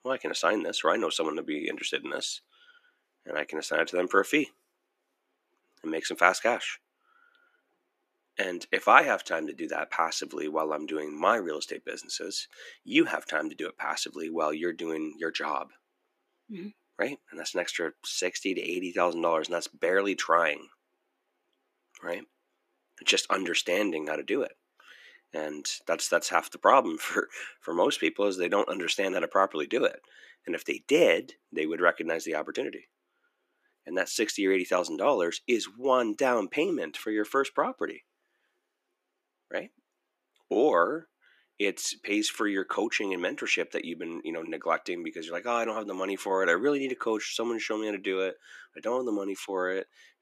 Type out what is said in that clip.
well, I can assign this or I know someone to be interested in this. And I can assign it to them for a fee and make some fast cash. And if I have time to do that passively while I'm doing my real estate businesses, you have time to do it passively while you're doing your job. Mm-hmm. Right, and that's an extra sixty to eighty thousand dollars, and that's barely trying, right? Just understanding how to do it, and that's that's half the problem for for most people is they don't understand how to properly do it, and if they did, they would recognize the opportunity, and that sixty or eighty thousand dollars is one down payment for your first property, right? Or it pays for your coaching and mentorship that you've been, you know, neglecting because you're like, oh, I don't have the money for it. I really need a coach, someone to show me how to do it. I don't have the money for it,